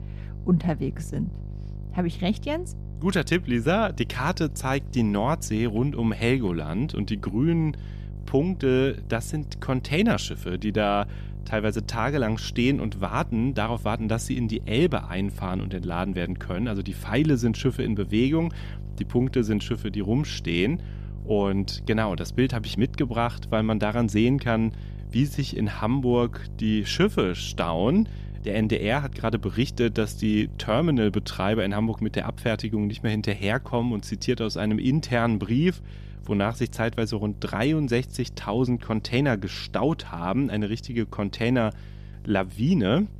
unterwegs sind. Habe ich recht, Jens? Guter Tipp, Lisa. Die Karte zeigt die Nordsee rund um Helgoland. Und die grünen Punkte, das sind Containerschiffe, die da teilweise tagelang stehen und warten, darauf warten, dass sie in die Elbe einfahren und entladen werden können. Also die Pfeile sind Schiffe in Bewegung. Die Punkte sind Schiffe, die rumstehen. Und genau das Bild habe ich mitgebracht, weil man daran sehen kann, wie sich in Hamburg die Schiffe stauen. Der NDR hat gerade berichtet, dass die Terminalbetreiber in Hamburg mit der Abfertigung nicht mehr hinterherkommen und zitiert aus einem internen Brief, wonach sich zeitweise rund 63.000 Container gestaut haben. Eine richtige Containerlawine.